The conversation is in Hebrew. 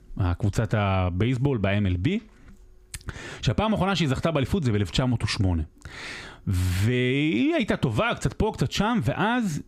הקבוצת הבייסבול ב-MLB. שהפעם האחרונה שהיא זכתה באליפות זה ב-1908. והיא הייתה טובה, קצת פה, קצת שם, ואז